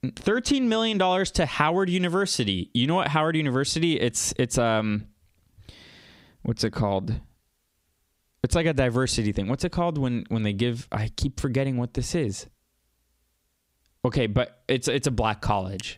$13 million to Howard University. You know what Howard University? It's it's um what's it called? It's like a diversity thing. What's it called when, when they give I keep forgetting what this is. Okay, but it's it's a black college.